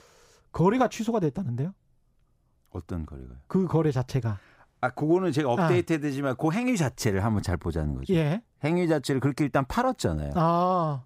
거래가 취소가 됐다는데요. 어떤 거래가요? 그 거래 자체가. 아, 그거는 제가 업데이트해 드리지만 그 행위 자체를 한번 잘 보자는 거죠. 예. 행위 자체를 그렇게 일단 팔았잖아요. 아.